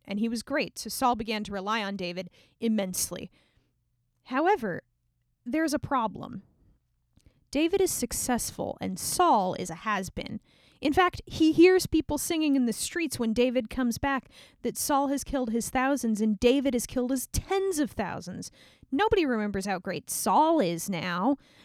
And he was great. So Saul began to rely on David immensely. However, there's a problem David is successful, and Saul is a has been. In fact, he hears people singing in the streets when David comes back that Saul has killed his thousands and David has killed his tens of thousands. Nobody remembers how great Saul is now.